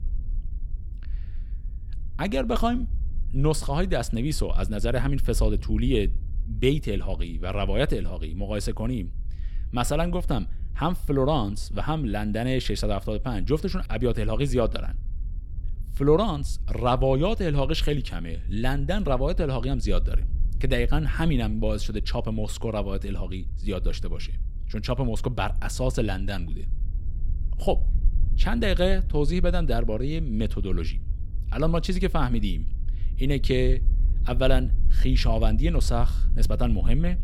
اگر بخوایم نسخه های دستنویس رو از نظر همین فساد طولی بیت الحاقی و روایت الحاقی مقایسه کنیم مثلا گفتم هم فلورانس و هم لندن 675 جفتشون ابیات الحاقی زیاد دارن فلورانس روایات الحاقش خیلی کمه لندن روایات الحاقی هم زیاد داره که دقیقا همینم باعث شده چاپ مسکو روایت الحاقی زیاد داشته باشه چون چاپ مسکو بر اساس لندن بوده خب چند دقیقه توضیح بدم درباره متدولوژی الان ما چیزی که فهمیدیم اینه که اولا خیشاوندی نسخ نسبتا مهمه